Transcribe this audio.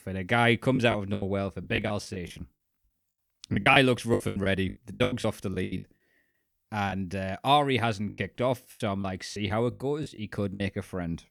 and a guy comes out of Norwell for big Alsatian and the guy looks rough and ready the dog's off the lead and uh, Ari hasn't kicked off so I'm like see how it goes he could make a friend